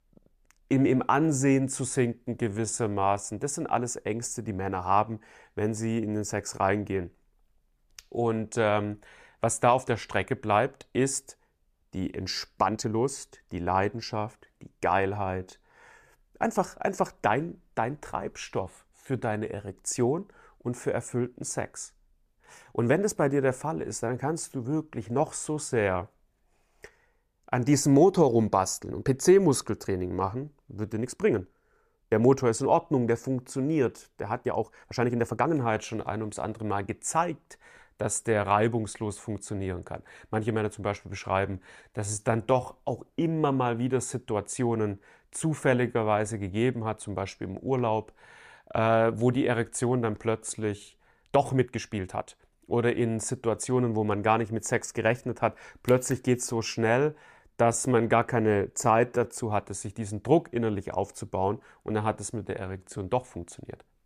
im Ansehen zu sinken gewissermaßen. Das sind alles Ängste, die Männer haben, wenn sie in den Sex reingehen. Und ähm, was da auf der Strecke bleibt, ist die entspannte Lust, die Leidenschaft, die Geilheit. Einfach, einfach dein, dein Treibstoff für deine Erektion und für erfüllten Sex. Und wenn das bei dir der Fall ist, dann kannst du wirklich noch so sehr. An diesem Motor rumbasteln und PC-Muskeltraining machen, würde nichts bringen. Der Motor ist in Ordnung, der funktioniert. Der hat ja auch wahrscheinlich in der Vergangenheit schon ein ums andere Mal gezeigt, dass der reibungslos funktionieren kann. Manche Männer zum Beispiel beschreiben, dass es dann doch auch immer mal wieder Situationen zufälligerweise gegeben hat, zum Beispiel im Urlaub, äh, wo die Erektion dann plötzlich doch mitgespielt hat. Oder in Situationen, wo man gar nicht mit Sex gerechnet hat, plötzlich geht es so schnell, dass man gar keine Zeit dazu hat, sich diesen Druck innerlich aufzubauen. Und dann hat es mit der Erektion doch funktioniert.